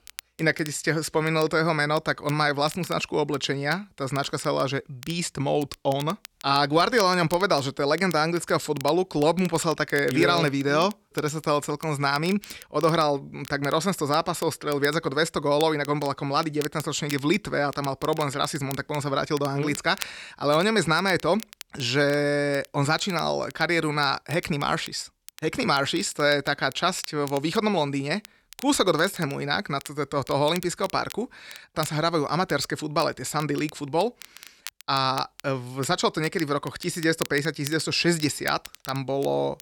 Inak, keď ste spomínali to jeho meno, tak on má aj vlastnú značku oblečenia. Tá značka sa volá, že Beast Mode On. A Guardiola o ňom povedal, že to je legenda anglického futbalu. Klopp mu poslal také virálne video, ktoré sa stalo celkom známym. Odohral takmer 800 zápasov, strel viac ako 200 gólov, inak on bol ako mladý 19-ročný v Litve a tam mal problém s rasizmom, tak potom sa vrátil do Anglicka. Ale o ňom je známe aj to, že on začínal kariéru na Hackney Marshes. Hackney Marshes, to je taká časť vo východnom Londýne, Kúsok od West Hamu inak, na to, to, toho olympijského parku, tam sa hrávajú amatérske futbale, tie Sunday League futbol a v, začalo to niekedy v rokoch 1950-1960, tam bolo